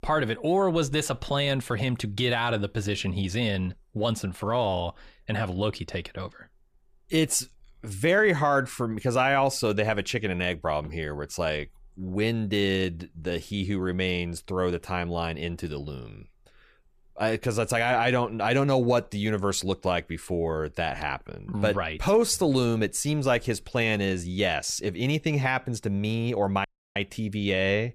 part of it. Or was this a plan for him to get out of the position he's in once and for all and have Loki take it over? It's very hard for me because i also they have a chicken and egg problem here where it's like when did the he who remains throw the timeline into the loom because that's like I, I don't i don't know what the universe looked like before that happened but right. post the loom it seems like his plan is yes if anything happens to me or my tva